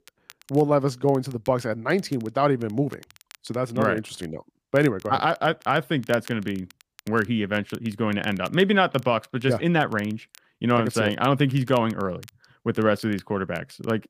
Will Levis going to the Bucks at 19 without even moving. So that's another right. interesting note. But anyway, go ahead. I, I I think that's going to be where he eventually he's going to end up. Maybe not the Bucks, but just yeah. in that range. You know I what I'm saying? Say. I don't think he's going early with the rest of these quarterbacks. Like